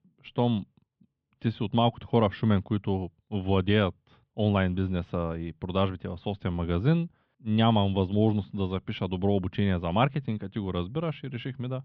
щом ти си от малкото хора в Шумен, които владеят онлайн бизнеса и продажбите в собствен магазин. Нямам възможност да запиша добро обучение за маркетинг, като ти го разбираш и решихме да